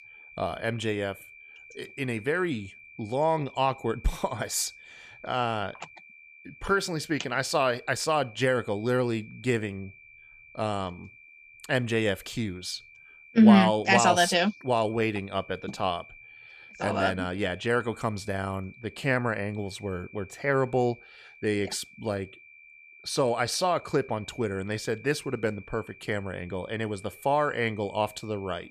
MJF, in a very long awkward pause, uh, personally speaking, I saw I saw Jericho literally giving. Um, mjfqs mm-hmm. while I saw while, that too. while waiting up at the top and that. then uh, yeah jericho comes down the camera angles were were terrible they ex- yeah. like so i saw a clip on twitter and they said this would have been the perfect camera angle and it was the far angle off to the